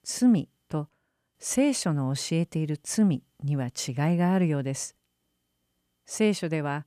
罪」と聖書の教えている「罪」には違いがあるようです聖書では